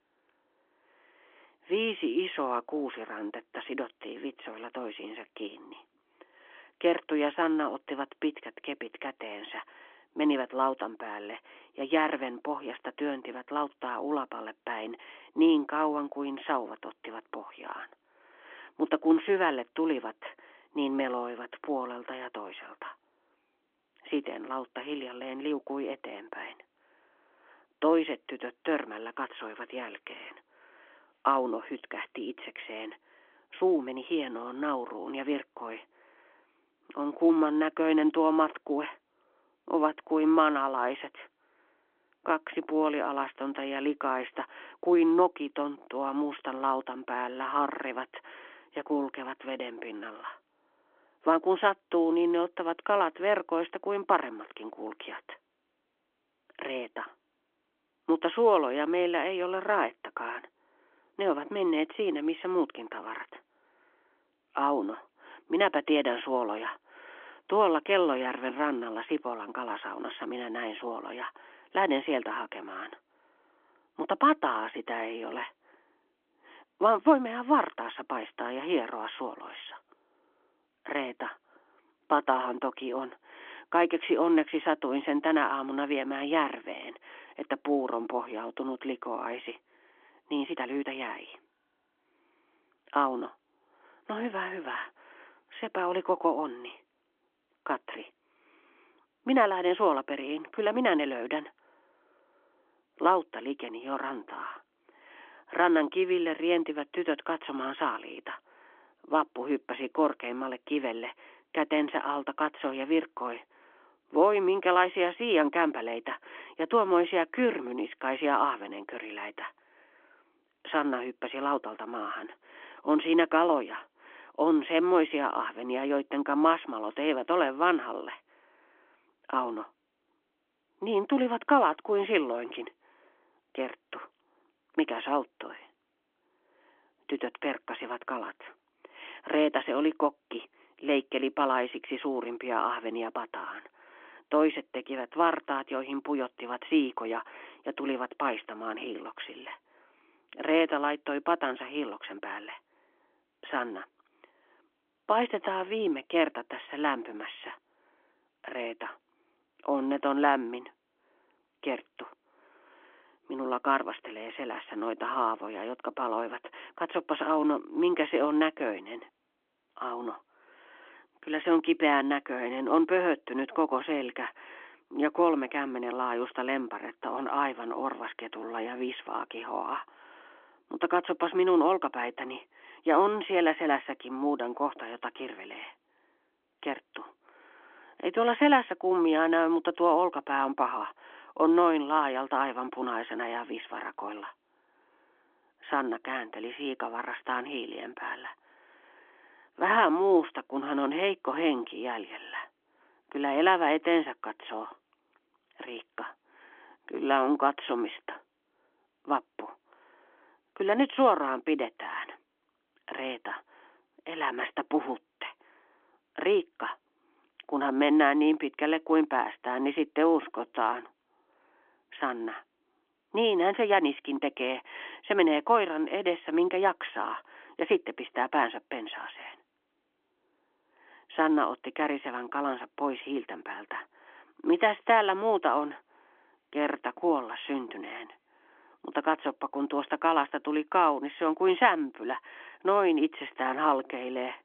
Viisi isoa kuusirantetta sidottiin vitsoilla toisiinsa kiinni. Kerttu ja Sanna ottivat pitkät kepit käteensä. Menivät lautan päälle ja järven pohjasta työntivät lauttaa ulapalle päin niin kauan kuin sauvat ottivat pohjaan. Mutta kun syvälle tulivat, niin meloivat puolelta ja toiselta. Siten lautta hiljalleen liukui eteenpäin. Toiset tytöt törmällä katsoivat jälkeen. Auno hytkähti itsekseen, suumeni hienoon nauruun ja virkkoi. On kumman näköinen tuo matkue ovat kuin manalaiset. Kaksi puolialastonta ja likaista kuin nokitonttua mustan lautan päällä harrivat ja kulkevat veden pinnalla. Vaan kun sattuu, niin ne ottavat kalat verkoista kuin paremmatkin kulkijat. Reeta. Mutta suoloja meillä ei ole raettakaan. Ne ovat menneet siinä, missä muutkin tavarat. Auno. Minäpä tiedän suoloja. Tuolla Kellojärven rannalla Sipolan kalasaunassa minä näin suoloja. Lähden sieltä hakemaan. Mutta pataa sitä ei ole. Vaan voi mehän vartaassa paistaa ja hieroa suoloissa. Reeta, patahan toki on. Kaikeksi onneksi satuin sen tänä aamuna viemään järveen, että puuron pohjautunut likoaisi. Niin sitä lyytä jäi. Auno, no hyvä, hyvä. Sepä oli koko onni. Katri. Minä lähden suolaperiin, kyllä minä ne löydän. Lautta likeni jo rantaa. Rannan kiville rientivät tytöt katsomaan saaliita. Vappu hyppäsi korkeimmalle kivelle, kätensä alta katsoi ja virkkoi. Voi minkälaisia siian kämpäleitä ja tuomoisia kyrmyniskaisia ahvenenköriläitä. Sanna hyppäsi lautalta maahan. On siinä kaloja, on semmoisia ahvenia, joidenka masmalot eivät ole vanhalle. Auno. Niin tulivat kalat kuin silloinkin. Kerttu. Mikä sauttoi? Tytöt perkkasivat kalat. Reeta se oli kokki, leikkeli palaisiksi suurimpia ahvenia pataan. Toiset tekivät vartaat, joihin pujottivat siikoja ja tulivat paistamaan hilloksille. Reeta laittoi patansa hilloksen päälle. Sanna, Paistetaan viime kerta tässä lämpimässä, Reeta. Onneton lämmin, Kerttu. Minulla karvastelee selässä noita haavoja, jotka paloivat. Katsoppas, Auno, minkä se on näköinen. Auno. Kyllä se on kipeän näköinen. On pöhöttynyt koko selkä ja kolme kämmenen laajusta lemparetta on aivan orvasketulla ja visvaa kihoa. Mutta katsopas minun olkapäitäni, ja on siellä selässäkin muudan kohta, jota kirvelee. Kerttu. Ei tuolla selässä kummia näy, mutta tuo olkapää on paha. On noin laajalta aivan punaisena ja visvarakoilla. Sanna käänteli siikavarastaan hiilien päällä. Vähän muusta, kunhan on heikko henki jäljellä. Kyllä elävä etensä katsoo. Riikka. Kyllä on katsomista. Vappu. Kyllä nyt suoraan pidetään. Reeta, elämästä puhutte. Riikka, kunhan mennään niin pitkälle kuin päästään, niin sitten uskotaan. Sanna, niinhän se jäniskin tekee. Se menee koiran edessä, minkä jaksaa, ja sitten pistää päänsä pensaaseen. Sanna otti kärisevän kalansa pois hiiltä päältä. Mitäs täällä muuta on? Kerta kuolla syntyneen. Mutta katsoppa, kun tuosta kalasta tuli kaunis, se on kuin sämpylä. Noin itsestään halkeilee.